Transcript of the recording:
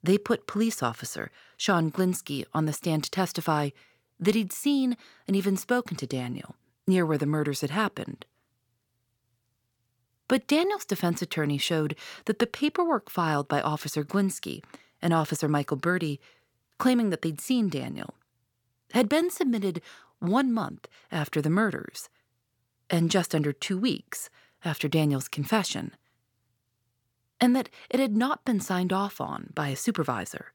They put police officer Sean Glinsky on the stand to testify that he'd seen and even spoken to Daniel Near where the murders had happened. But Daniel's defense attorney showed that the paperwork filed by Officer Glinsky and Officer Michael Birdie, claiming that they'd seen Daniel, had been submitted one month after the murders and just under two weeks after Daniel's confession, and that it had not been signed off on by a supervisor.